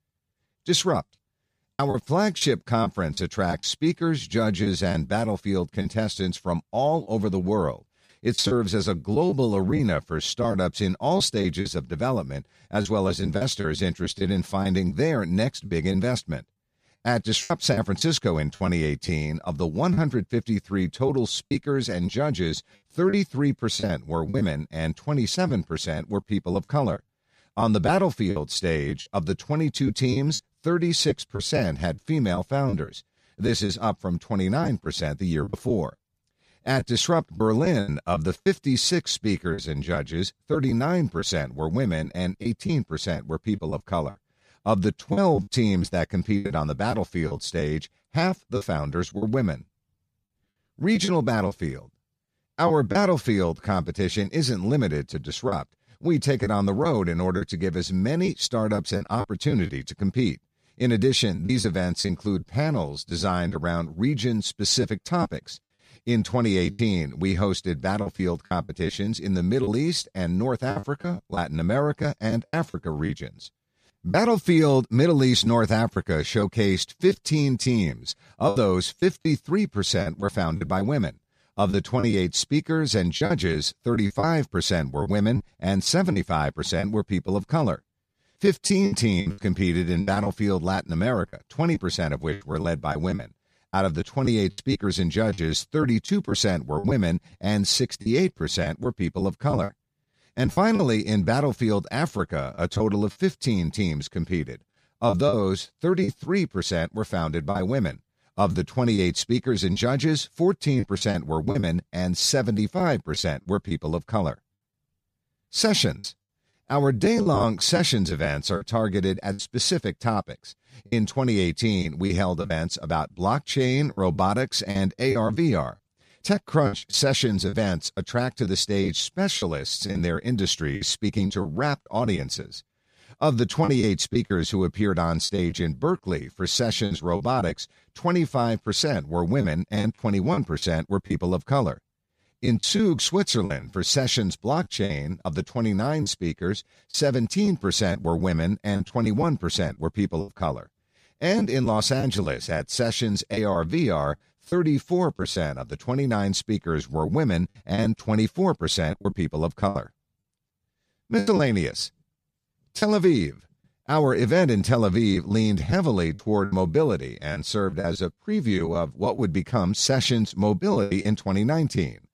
Disrupt. Our flagship conference attracts speakers, judges, and battlefield contestants from all over the world. It serves as a global arena for startups in all stages of development, as well as investors interested in finding their next big investment. At Disrupt San Francisco in 2018, of the 153 total speakers and judges, 33% were women and 27% were people of color. On the battlefield stage, of the 22 teams, 36% had female founders. This is up from 29% the year before. At Disrupt Berlin, of the 56 speakers and judges, 39% were women and 18% were people of color. Of the 12 teams that competed on the battlefield stage, half the founders were women. Regional Battlefield Our battlefield competition isn't limited to Disrupt. We take it on the road in order to give as many startups an opportunity to compete. In addition, these events include panels designed around region specific topics. In 2018, we hosted battlefield competitions in the Middle East and North Africa, Latin America, and Africa regions. Battlefield Middle East North Africa showcased 15 teams. Of those, 53% were founded by women. Of the 28 speakers and judges, 35% were women and 75% were people of color. 15 teams competed in Battlefield Latin America, 20% of which were led by women. Out of the 28 speakers and judges, 32% were women and 68% were people of color. And finally, in Battlefield Africa, a total of 15 teams competed. Of those, 33% were founded by women. Of the 28 speakers and judges, 14% were women and 75% were people of color. Sessions our day-long sessions events are targeted at specific topics in 2018 we held events about blockchain robotics and arvr techcrunch sessions events attract to the stage specialists in their industries speaking to rapt audiences of the 28 speakers who appeared on stage in berkeley for sessions robotics 25% were women and 21% were people of color In Zug, Switzerland, for Sessions Blockchain, of the 29 speakers, 17% were women and 21% were people of color. And in Los Angeles, at Sessions ARVR, 34% of the 29 speakers were women and 24% were people of color. Miscellaneous Tel Aviv Our event in Tel Aviv leaned heavily toward mobility and served as a preview of what would become Sessions Mobility in 2019.